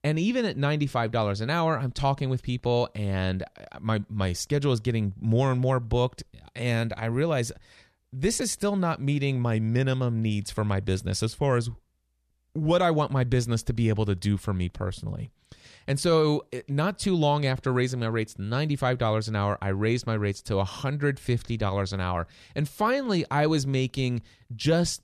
And even at $95 an hour, I'm talking with people and my my schedule is getting more and more booked and I realize this is still not meeting my minimum needs for my business as far as what I want my business to be able to do for me personally. And so not too long after raising my rates to $95 an hour, I raised my rates to $150 an hour. And finally I was making just